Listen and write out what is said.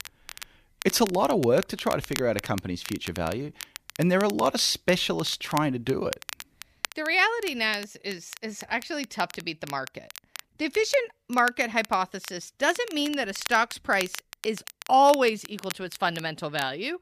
It's a lot of work to try to figure out a company's future value, and there are a lot of specialists trying to do it. The reality now is, is is actually tough to beat the market. The efficient market hypothesis doesn't mean that a stock's price is always equal to its fundamental value.